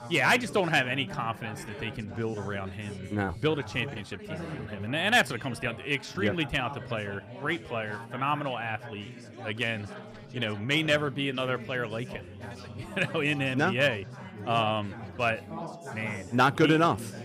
Yeah, I just don't have any confidence that they can build around him, no. build a championship team around him. And and that's what it comes down to. Extremely yep. talented player, great player, phenomenal athlete. Again, you know, may never be another player like him, you know, in the no. NBA. Um, but man, not good he, enough.